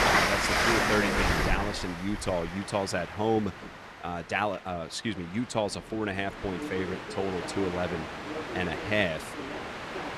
that's the four thirty game. Dallas and Utah. Utah's at home. Uh, Dallas, uh, excuse me, Utah's a four and a half point favorite, the total 211 and a half.